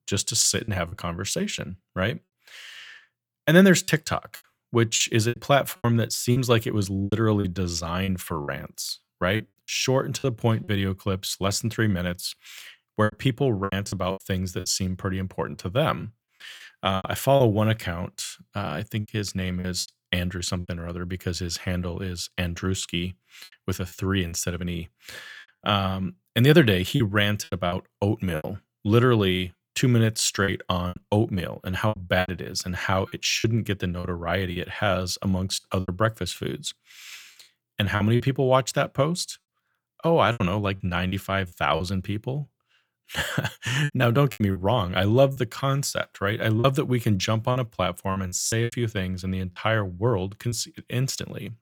just to sit and have a conversation right and then there's tiktok which is a platform that seems like it was literally designed for rants right short and to the point video clips less than 3 minutes where people rant about things that seem pretty important to them uh, i follow one account uh, i think his name is Andrew something or other because his handle is Andrewski with a three instead of an E. Um, and the other day he ranted about oatmeal, literally two minutes straight on oatmeal and how bad it is and how it shouldn't get the notoriety it has amongst other breakfast foods. And how many people watched that post? Oh, I don't know, like 95,000 people. Now, don't get me wrong. I love the concept, right? I love that we can jump on a platform and say a few things, and the entire world can see instantly.